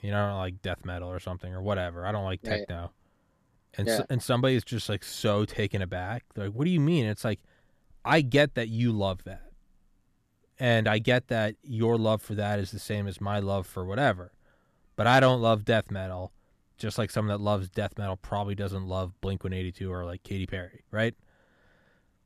You know, I don't like death metal or something or whatever. I don't like techno, right. and yeah. so, and somebody is just like so taken aback. They're like, "What do you mean?" It's like, I get that you love that, and I get that your love for that is the same as my love for whatever, but I don't love death metal. Just like someone that loves death metal probably doesn't love Blink One Eighty Two or like Katy Perry, right?